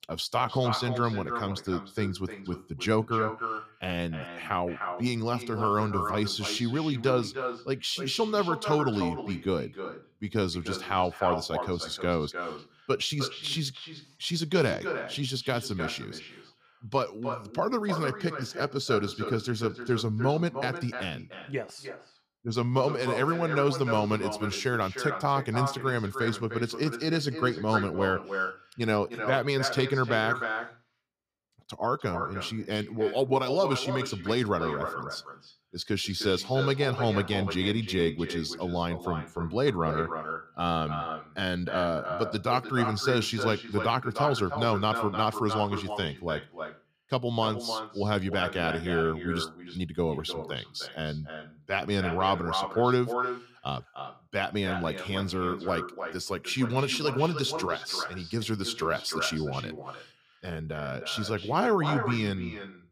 of stockholm syndrome when it comes to things with with the joker and how being left to her own devices she really does like she she'll never totally be good because of just how far the psychosis goes but she's she's she's a good egg she's just got some issues but part of the reason i picked this episode is because there's a there's a moment at the end yes there's a moment and everyone knows the moment it's been shared on tiktok and instagram and facebook but it's it, it is a great moment where you know batman's taking her back to arkham and she and well what i love is she makes a blade runner reference is because she says home again home again jiggy jig which is a line from from blade runner um and, uh, but the doctor even says, she's like, the doctor tells her, no, not for, not for as long as you think. Like, a couple months, we'll have you back out of here. We just need to go over some things. And Batman and Robin are supportive. Uh, Batman, like, hands her, like, this, like, she wanted, she, like, wanted this dress. And he gives her this dress that she wanted. And, uh, she's like, why are you being